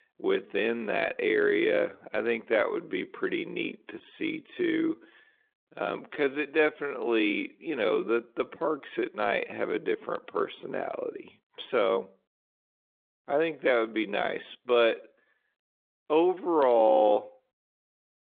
within that area. I think that would be pretty neat to see too. because um, it definitely, you know, the, the parks at night have a different personality. So I think that would be nice. But overall,